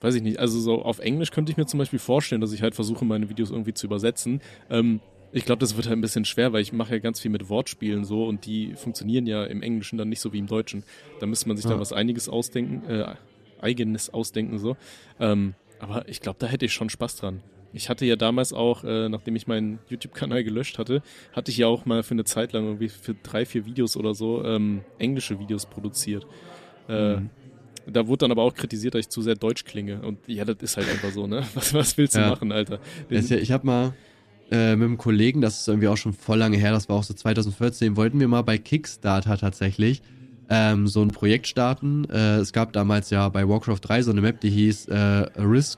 weiß ich nicht, also so auf Englisch könnte ich mir zum Beispiel vorstellen, dass ich halt versuche, meine Videos irgendwie zu übersetzen. Ähm, ich glaube, das wird halt ein bisschen schwer, weil ich mache ja ganz viel mit Wortspielen so und die funktionieren ja im Englischen dann nicht so wie im Deutschen. Da müsste man sich ja. da was einiges ausdenken, äh, eigenes ausdenken so. Ähm, aber ich glaube, da hätte ich schon Spaß dran. Ich hatte ja damals auch, äh, nachdem ich meinen YouTube-Kanal gelöscht hatte, hatte ich ja auch mal für eine Zeit lang irgendwie für drei, vier Videos oder so ähm, englische Videos produziert. Äh, mhm. Da wurde dann aber auch kritisiert, dass ich zu sehr Deutsch klinge. Und ja, das ist halt einfach so, ne? Was, was willst du ja. machen, Alter? Den, ich habe mal äh, mit dem Kollegen, das ist irgendwie auch schon voll lange her, das war auch so 2014, wollten wir mal bei Kickstarter tatsächlich. Ähm, so ein Projekt starten. Äh, es gab damals ja bei Warcraft 3 so eine Map, die hieß äh,